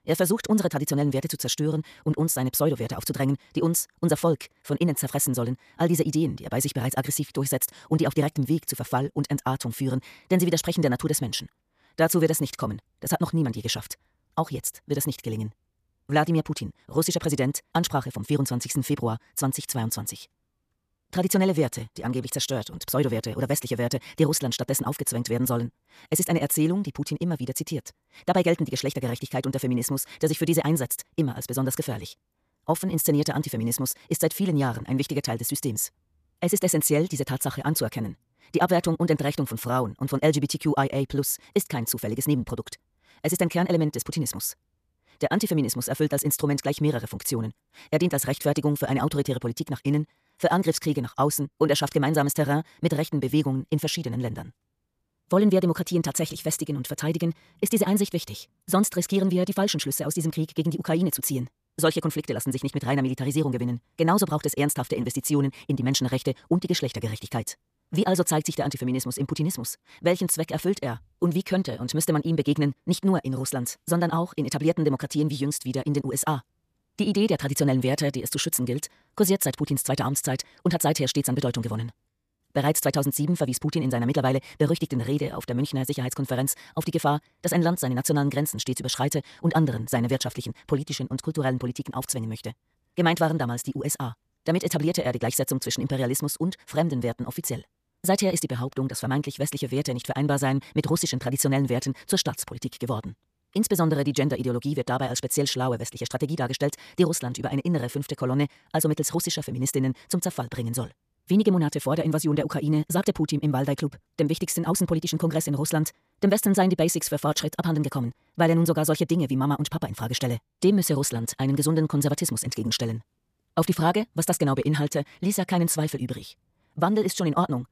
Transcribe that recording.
Er versucht, unsere traditionellen Werte zu zerstören und uns seine Pseudowerte aufzudrängen, die uns, unser Volk, von innen zerfressen sollen, all diese Ideen, die er bei sich bereits aggressiv durchsetzt und die auf direktem Weg zu Verfall und Entartung führen, denn sie widersprechen der Natur des Menschen. Dazu wird es nicht kommen. Das hat noch niemand je geschafft. Auch jetzt wird es nicht gelingen. Wladimir Putin, russischer Präsident, Ansprache vom 24. Februar 2022 traditionelle Werte, die angeblich zerstört und Pseudowerte oder westliche Werte, die Russland stattdessen aufgezwängt werden sollen. Es ist eine Erzählung, die Putin immer wieder zitiert. Dabei gelten die Geschlechtergerechtigkeit und der Feminismus, der sich für diese einsetzt, immer als besonders gefährlich. Offen inszenierter Antifeminismus ist seit vielen Jahren ein wichtiger Teil des Systems. Es ist essentiell, diese Tatsache anzuerkennen. Die Abwertung und Entrechtung von Frauen und von LGBTQIA Plus ist kein zufälliges Nebenprodukt. Es ist ein Kernelement des Putinismus. Der Antifeminismus erfüllt als Instrument gleich mehrere Funktionen. Er dient als Rechtfertigung für eine autoritäre Politik nach innen, für Angriffskriege nach außen und erschafft gemeinsames Terrain mit rechten Bewegungen in verschiedenen Ländern. Wollen wir Demokratien tatsächlich festigen und verteidigen, ist diese Einsicht wichtig. Sonst riskieren wir, die falschen Schlüsse aus diesem Krieg gegen die Ukraine zu ziehen. Solche Konflikte lassen sich nicht mit reiner Militarisierung gewinnen. Genauso braucht es ernsthafte Investitionen in die Menschenrechte und die Geschlechtergerechtigkeit. Wie also zeigt sich der Antifeminismus im Putinismus? Welchen Zweck erfüllt er? Und wie könnte und müsste man ihm begegnen, nicht nur in Russland, sondern auch in etablierten Demokratien wie jüngst wieder in den USA? Die Idee der traditionellen Werte, die es zu schützen gilt, kursiert seit Putins zweiter Amtszeit und hat seither stets an Bedeutung gewonnen. Bereits 2007 verwies Putin in seiner mittlerweile berüchtigten Rede auf der Münchner Sicherheitskonferenz auf die Gefahr, dass ein Land seine nationalen Grenzen stets überschreite und anderen seine wirtschaftlichen, politischen und kulturellen Politiken aufzwängen möchte. Gemeint waren damals die USA. Damit etablierte er die Gleichsetzung zwischen Imperialismus und fremden Werten offiziell. Seither ist die Behauptung, dass vermeintlich westliche Werte nicht vereinbar seien mit russischen traditionellen Werten zur Staatspolitik geworden. Insbesondere die Gender Ideologie wird dabei als speziell schlaue westliche Strategie dargestellt, die Russland über eine innere fünfte Kolonne, also mittels russischer Feministinnen, zum Zerfall bringen soll. Wenige Monate vor der Invasion der Ukraine sagte Putin im waldai Club, dem wichtigsten außenpolitischen Kongress in Russland, dem Westen seien die Basics für Fortschritt abhanden gekommen, weil er nun sogar solche Dinge wie Mama und Papa in Frage stelle. Dem müsse Russland einen gesunden Konservatismus entgegenstellen. Auf die Frage, was das genau beinhalte, ließ er keinen Zweifel übrig. Wandel ist schon in Ordnung,